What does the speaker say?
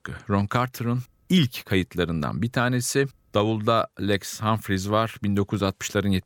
Ron Carter'ın ilk kayıtlarından bir tanesi. Davulda Lex Humphries var. 1960'ların